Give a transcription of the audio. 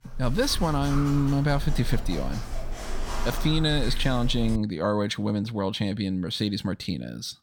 Now, this one I'm about 50 50 on. Athena is challenging the ROH Women's World Champion, Mercedes Martinez.